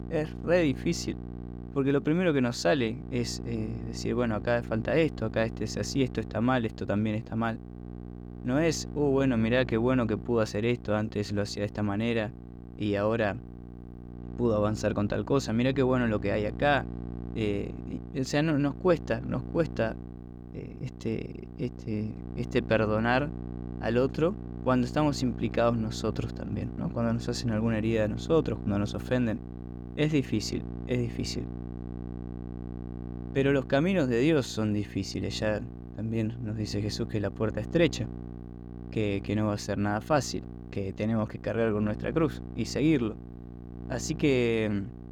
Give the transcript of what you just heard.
es re difícil, porque lo primero que nos sale es eh, decir, bueno, acá falta esto, acá este es así, esto está mal, esto también está mal. No es, oh bueno, mirá qué bueno que pudo hacer esto, antes lo hacía de esta manera, y ahora pudo avanzar con tal cosa, mirá qué bueno lo que hay acá. Eh, y, o sea, no, nos cuesta, nos cuesta eh, este, este, este perdonar al otro. Cuando estamos implicados nosotros también, ¿no? cuando nos hacen alguna herida a nosotros, cuando nos ofenden. Es difícil, es difícil. Pero los caminos de Dios son difíciles. Ya también nos dice Jesús que la puerta estrecha, que, que no va a ser nada fácil, que tenemos que cargar con nuestra cruz y seguirlo. Así que.